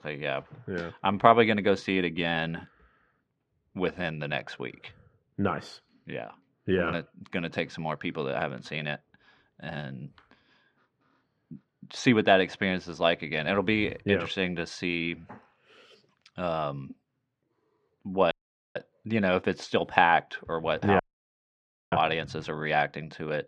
Yeah, yeah. I'm probably gonna go see it again within the next week. Nice. Yeah. Yeah. Going to take some more people that haven't seen it and. See what that experience is like again. It'll be yeah. interesting to see um, what, you know, if it's still packed or what how yeah. audiences are reacting to it.